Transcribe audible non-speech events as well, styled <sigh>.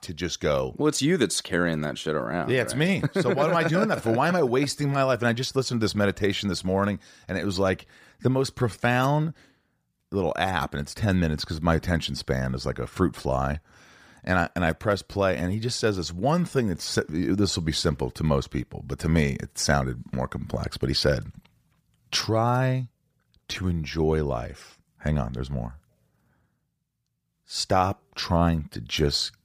to just go. Well, it's you that's carrying that shit around. Yeah, it's right? me. So <laughs> what am I doing that for? Why am I wasting my life? And I just listened to this meditation this morning, and it was like the most profound little app. And it's ten minutes because my attention span is like a fruit fly. And I and I press play, and he just says this one thing that this will be simple to most people, but to me it sounded more complex. But he said, "Try to enjoy life." Hang on, there's more. Stop trying to just